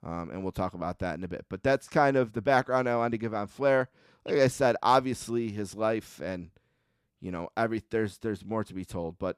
um, and we'll talk about that in a bit. but that's kind of the background I wanted to give on Flair. Like I said, obviously his life and you know every, there's there's more to be told but